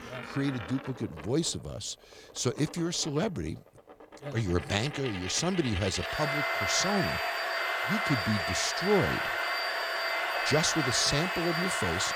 yeah. create a duplicate voice of us. So if you're a celebrity yeah. or you're a banker, or you're somebody who has a public persona, you could be destroyed just with a sample of your face,